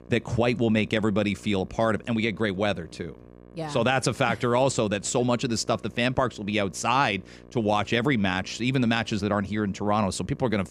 that quite will make everybody feel a part of it. and we get great weather too yeah. so that's a factor also that so much of the stuff the fan parks will be outside to watch every match even the matches that aren't here in toronto so people are going to